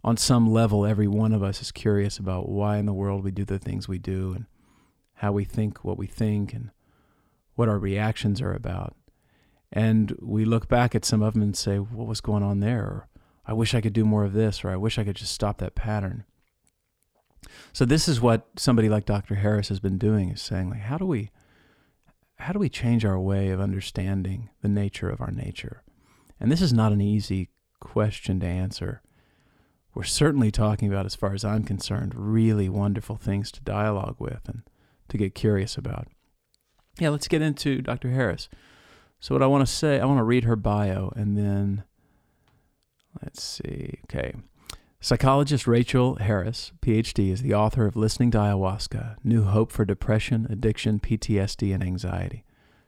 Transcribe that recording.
on some level, every one of us is curious about why in the world we do the things we do and how we think what we think and what our reactions are about. And we look back at some of them and say, what was going on there? i wish i could do more of this or i wish i could just stop that pattern so this is what somebody like dr harris has been doing is saying like how do we how do we change our way of understanding the nature of our nature and this is not an easy question to answer we're certainly talking about as far as i'm concerned really wonderful things to dialogue with and to get curious about yeah let's get into dr harris so what i want to say i want to read her bio and then Let's see. Okay. Psychologist Rachel Harris, PhD, is the author of Listening to Ayahuasca New Hope for Depression, Addiction, PTSD, and Anxiety.